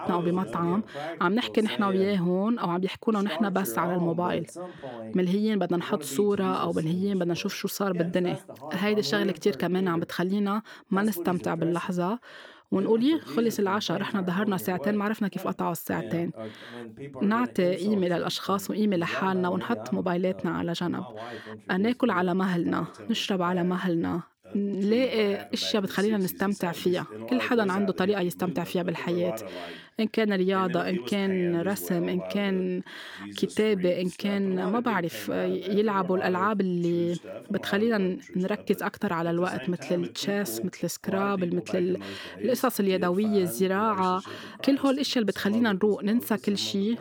أو بمطعم عم نحكي نحن وياهم أو عم يحكونا نحن بس على الموبايل ملهيين بدنا نحط صورة أو ملهيين بدنا نشوف شو صار بالدنيا هيدي الشغله كتير كمان عم بتخلينا ما نستمتع باللحظه ونقولي خلص العشاء رحنا ظهرنا ساعتين ما عرفنا كيف قطعوا الساعتين نعطي قيمه للاشخاص وقيمه لحالنا ونحط موبايلاتنا على جنب ناكل على مهلنا نشرب على مهلنا نلاقي اشياء بتخلينا نستمتع فيها كل حدا عنده طريقه يستمتع فيها بالحياه ان كان رياضه ان كان رسم ان كان كتابه ان كان ما بعرف يلعبوا الالعاب اللي بتخلينا نركز اكثر على الوقت مثل الشاس، مثل السكراب مثل القصص اليدويه الزراعه كل هول الاشياء اللي بتخلينا نروق ننسى كل شيء